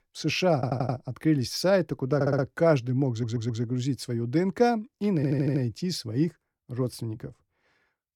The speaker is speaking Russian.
В США открылись сайты, куда каждый мог загрузить свою ДНК и найти своих родственников.